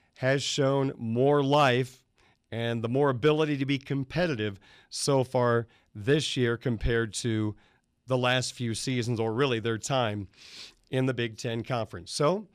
has shown more life and the more ability to be competitive so far this year compared to the last few seasons or really their time in the Big 10 conference. So,